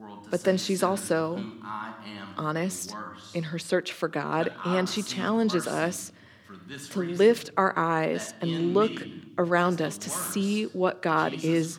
But then she's also honest in her search for God, and she challenges us to lift our eyes and look around us to see what God is